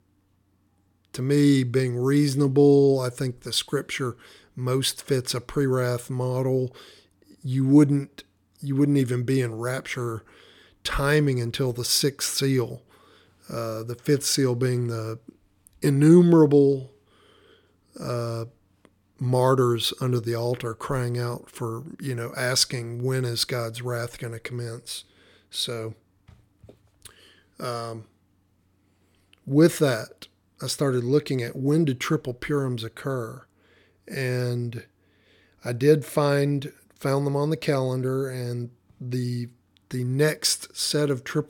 to me being reasonable i think the scripture most fits a pre-rath model you wouldn't you wouldn't even be in rapture timing until the sixth seal uh, the fifth seal being the innumerable uh, martyrs under the altar crying out for, you know, asking when is God's wrath going to commence. So um, with that, I started looking at when did triple Purim's occur and I did find, found them on the calendar and the, the next set of